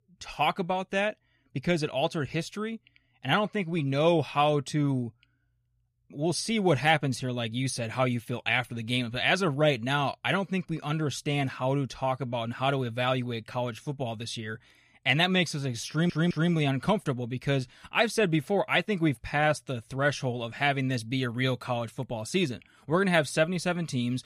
talk about that because it altered history. And I don't think we know how to. We'll see what happens here, like you said, how you feel after the game. But as of right now, I don't think we understand how to talk about and how to evaluate college football this year and that makes us extremely uncomfortable because i've said before i think we've passed the threshold of having this be a real college football season we're going to have 77 teams